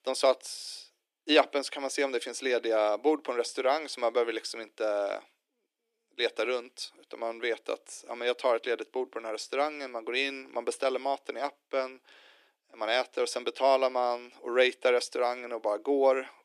de sa att i appen så kan man se om det finns lediga bord på en restaurang så man behöver liksom inte leta runt utan man vet att ja, men jag tar ett ledigt bord på den här restaurangen, man går in, man beställer maten i appen, man äter och sen betalar man och ratear restaurangen och bara går.